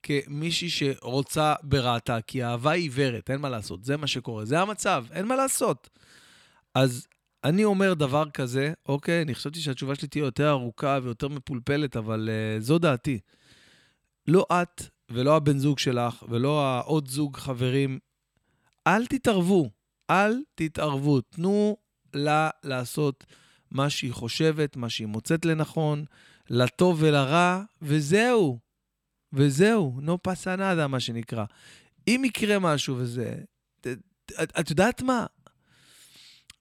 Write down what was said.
כמישהי שרוצה ברעתה, כי אהבה היא עיוורת, אין מה לעשות, זה מה שקורה, זה המצב, אין מה לעשות. אז... אני אומר דבר כזה, אוקיי? אני חשבתי שהתשובה שלי תהיה יותר ארוכה ויותר מפולפלת, אבל uh, זו דעתי. לא את ולא הבן זוג שלך ולא העוד זוג חברים. אל תתערבו, אל תתערבו. תנו לה לעשות מה שהיא חושבת, מה שהיא מוצאת לנכון, לטוב ולרע, וזהו. וזהו. נו no פסה anada, מה שנקרא. אם יקרה משהו וזה... את, את, את יודעת מה?